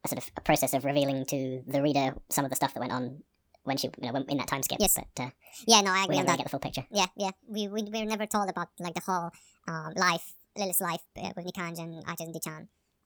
a sort of a process of revealing to the reader some of the stuff that went on when she you know when in that time skip yes. but uh, yeah no i agree never on really that we get the full picture yeah yeah we we are never told about like the whole um, life lilith's life yeah, with nikanj and Dichan. And um